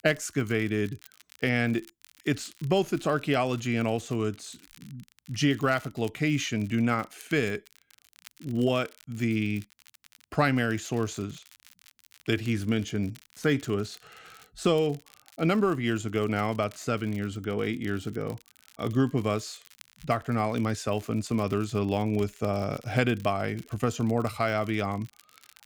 excavated and it's both its archaeology and also its geographic location do not fit what the primary sources that he's mentioned say to us so a number of years ago now about seven years ago eight years ago a group of us dr nali myself and some others along with uh, headed by professor mordechai aviam